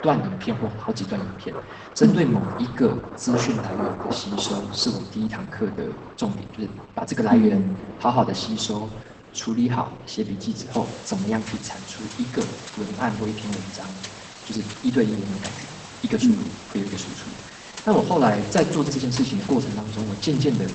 段影片或好几段影片、嗯，针对某一个资讯来源的吸收，是我第一堂课的重点，就是。把这个来源好好的吸收、嗯、处理好，写笔记之后，怎么样去产出一个文案或一篇文章？就是一对一的那种感觉，一个输入会有一个输出。嗯、那我后来在做这件事情的过程当中，我渐渐的